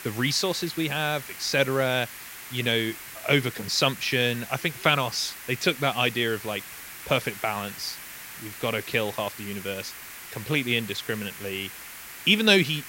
the resources we have, etc., you know, overconsumption. I think Thanos they took that idea of like perfect balance we've got to kill half the universe completely indiscriminately even though he